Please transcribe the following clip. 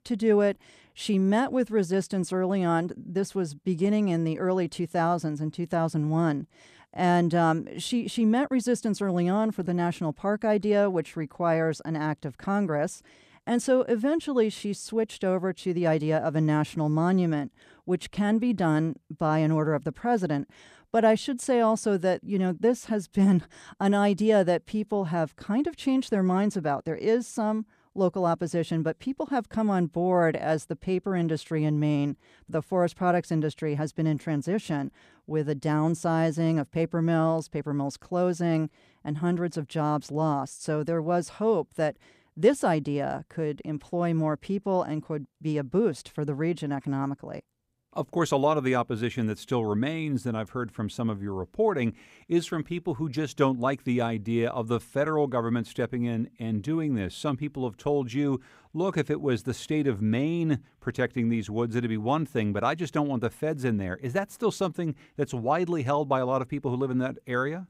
to do it. She met with resistance early on. This was beginning in the early 2000s, in 2001. And um, she, she met resistance early on for the National Park idea, which requires an act of Congress. And so eventually she switched over to the idea of a national monument which can be done by an order of the president but I should say also that you know this has been an idea that people have kind of changed their minds about there is some local opposition but people have come on board as the paper industry in Maine the forest products industry has been in transition with a downsizing of paper mills paper mills closing and hundreds of jobs lost so there was hope that this idea could employ more people and could be a boost for the region economically. Of course, a lot of the opposition that still remains, and I've heard from some of your reporting, is from people who just don't like the idea of the federal government stepping in and doing this. Some people have told you, look, if it was the state of Maine protecting these woods, it'd be one thing, but I just don't want the feds in there. Is that still something that's widely held by a lot of people who live in that area?